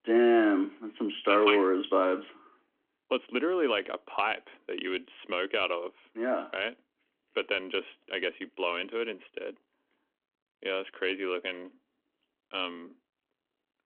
damn that's some star that's like, wars vibes well it's literally like a pipe that you would smoke out of yeah right but then just i guess you blow into it instead yeah that's crazy looking um